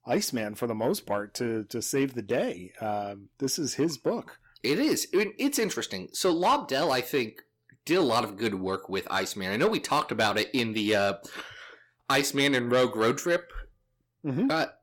Iceman for the most part to to save the day. Uh, this is his book. It is. It's interesting. So Lobdell, I think, did a lot of good work with Iceman. I know we talked about it in the uh, Iceman and Rogue Road Trip mm-hmm. uh,